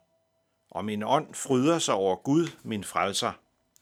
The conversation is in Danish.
og min ånd fryder sig over Gud, min frelser.